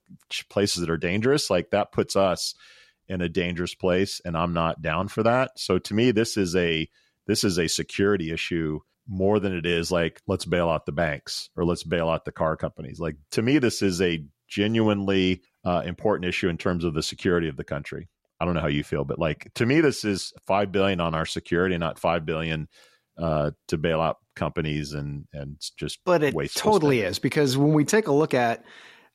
places that are dangerous, like that puts us in a dangerous place and I'm not down for that. So to me, this is a, this is a security issue more than it is like, let's bail out the banks or let's bail out the car companies. Like to me, this is a genuinely uh, important issue in terms of the security of the country. I don't know how you feel but like to me this is 5 billion on our security not 5 billion uh to bail out companies and and it's just but it totally thing. is because when we take a look at